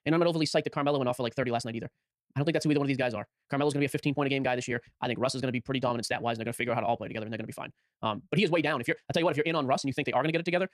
and I'm not overly psyched that Carmelo went off for of like 30 last night either. I don't think that's who either one of these guys are. Carmelo's going to be a 15 point a game guy this year. I think Russ is going to be pretty dominant stat wise, and they're going to figure out how to all play together, and they're going to be fine. Um, but he is way down. If you're, I tell you what, if you're in on Russ and you think they are going to get it together,